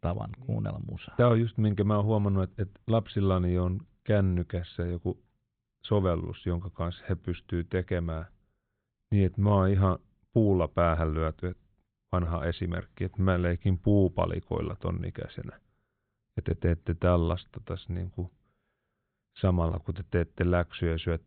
tavan kuunnella museoja. Tää on just minkä mä oon huomannut, että, että lapsillani on kännykässä joku sovellus, jonka kanssa he pystyy tekemään. Niin, että mä oon ihan puulla päähän lyöty, että vanha esimerkki, että mä leikin puupalikoilla ton ikäisenä. Että te ette tällaista tässä niin niinku samalla kun te teette läksyjä ja